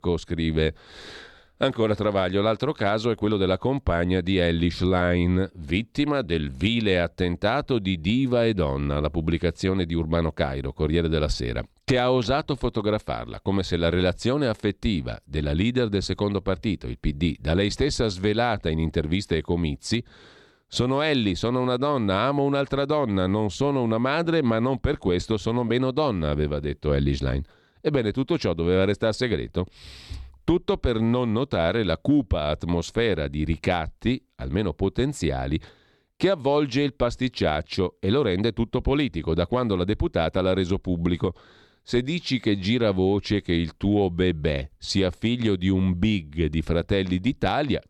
scrive ancora travaglio l'altro caso è quello della compagna di Ellie Schlein vittima del vile attentato di Diva e Donna la pubblicazione di Urbano Cairo Corriere della Sera che ha osato fotografarla come se la relazione affettiva della leader del secondo partito il PD da lei stessa svelata in interviste e comizi sono Ellie, sono una donna, amo un'altra donna non sono una madre ma non per questo sono meno donna aveva detto Ellie Schlein ebbene tutto ciò doveva restare segreto tutto per non notare la cupa atmosfera di ricatti, almeno potenziali, che avvolge il pasticciaccio e lo rende tutto politico da quando la deputata l'ha reso pubblico. Se dici che gira voce che il tuo bebè sia figlio di un big di Fratelli d'Italia,